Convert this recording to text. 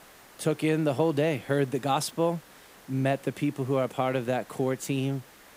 took in the whole day, heard the gospel, met the people who are part of that core team.